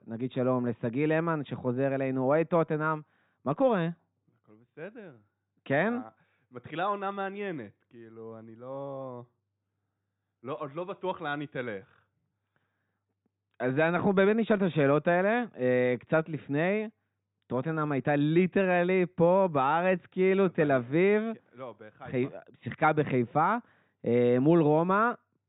נגיד שלום לסגיא למאן שחוזר אלינו, רואה טוטנאם, מה קורה? הכל בסדר. כן? מתחילה עונה מעניינת, כאילו, אני לא... עוד לא בטוח לאן היא תלך. אז אנחנו באמת נשאל את השאלות האלה. קצת לפני, טרוטנאם הייתה ליטרלי פה, בארץ, כאילו, תל אביב. ש... לא, בהחלטה חי... היא חי... שיחקה בחיפה, מול רומא.